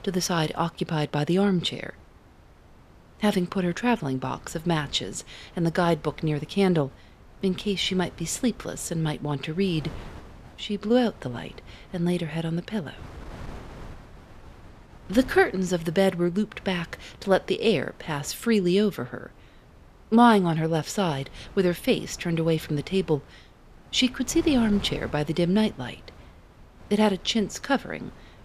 to the side occupied by the armchair. Having put her traveling box of matches and the guide book near the candle, in case she might be sleepless and might want to read, she blew out the light and laid her head on the pillow. The curtains of the bed were looped back to let the air pass freely over her. Lying on her left side, with her face turned away from the table, she could see the armchair by the dim nightlight. It had a chintz covering